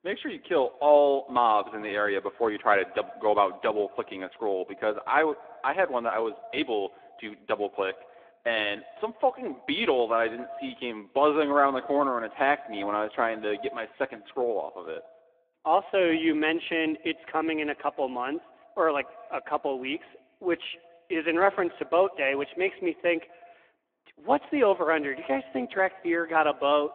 make sure you kill all mobs in the area before you try to do- go about double clicking a scroll. Because I w- I had one that I was able to double click, and some fucking beetle that I didn't see came buzzing around the corner and attacked me when I was trying to get my second scroll off of it. Also, you mentioned it's coming in a couple months or like a couple weeks, which is in reference to Boat Day, which makes me think. What's the over under? Do you guys think Drake got a boat?